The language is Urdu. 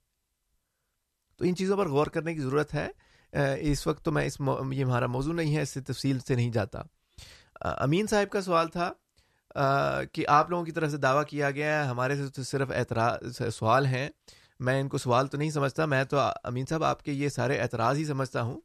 تو ان چیزوں پر غور کرنے کی ضرورت ہے اس وقت تو میں اس مو... یہ ہمارا موضوع نہیں ہے اس سے تفصیل سے نہیں جاتا امین صاحب کا سوال تھا کہ آپ لوگوں کی طرف سے دعویٰ کیا گیا ہے ہمارے سے صرف اعتراض سوال ہیں میں ان کو سوال تو نہیں سمجھتا میں تو امین صاحب آپ کے یہ سارے اعتراض ہی سمجھتا ہوں